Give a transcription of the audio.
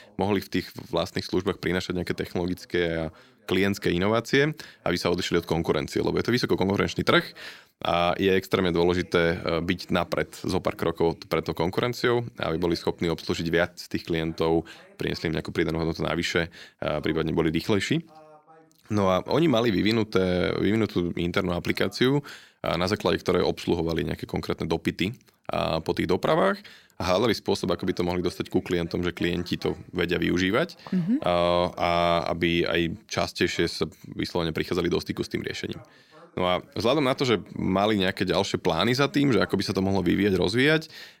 mohli v tých vlastných službách prinašať nejaké technologické a klientské inovácie, aby sa odlišili od konkurencie, lebo je to vysokokonkurenčný trh a je extrémne dôležité byť napred z pár krokov pred konkurenciou, aby boli schopní obslužiť viac tých klientov, priniesli im nejakú prídanú hodnotu navyše, prípadne boli rýchlejší. No a oni mali vyvinuté, vyvinutú internú aplikáciu, a na základe ktorej obsluhovali nejaké konkrétne dopity a po tých dopravách a hľadali spôsob, ako by to mohli dostať ku klientom, že klienti to vedia využívať mm-hmm. a, a aby aj častejšie sa vyslovene prichádzali do styku s tým riešením. No a vzhľadom na to, že mali nejaké ďalšie plány za tým, že ako by sa to mohlo vyvíjať, rozvíjať,